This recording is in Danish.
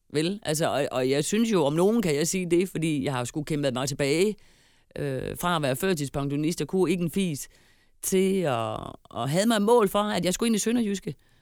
vel? Altså, og, og, jeg synes jo, om nogen kan jeg sige det, fordi jeg har sgu kæmpet mig tilbage øh, fra at være førtidspensionist og kunne ikke en fis til at have mig mål for, at jeg skulle ind i Sønderjyske. Øh,